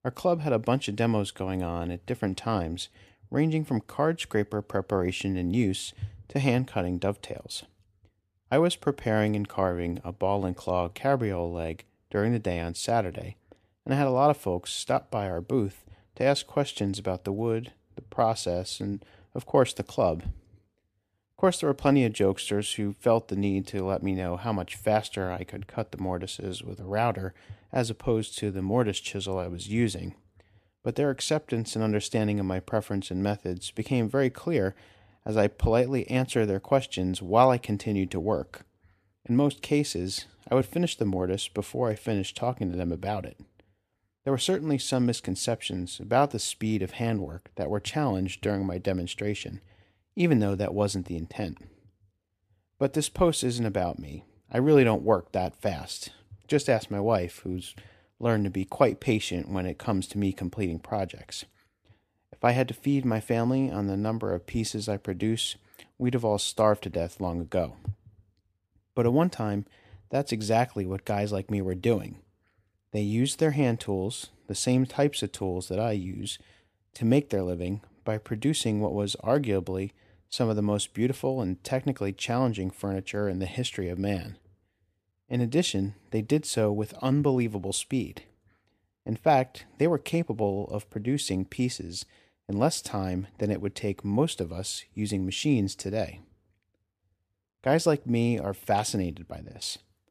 our club had a bunch of demos going on at different times, ranging from card scraper preparation and use to hand cutting dovetails. i was preparing and carving a ball and claw cabriole leg during the day on saturday, and i had a lot of folks stop by our booth to ask questions about the wood, the process, and, of course, the club. of course, there were plenty of jokesters who felt the need to let me know how much faster i could cut the mortises with a router. As opposed to the mortise chisel I was using, but their acceptance and understanding of my preference and methods became very clear as I politely answered their questions while I continued to work. In most cases, I would finish the mortise before I finished talking to them about it. There were certainly some misconceptions about the speed of handwork that were challenged during my demonstration, even though that wasn't the intent. But this post isn't about me, I really don't work that fast. Just ask my wife, who's learned to be quite patient when it comes to me completing projects. If I had to feed my family on the number of pieces I produce, we'd have all starved to death long ago. But at one time, that's exactly what guys like me were doing. They used their hand tools, the same types of tools that I use, to make their living by producing what was arguably some of the most beautiful and technically challenging furniture in the history of man. In addition, they did so with unbelievable speed. In fact, they were capable of producing pieces in less time than it would take most of us using machines today. Guys like me are fascinated by this.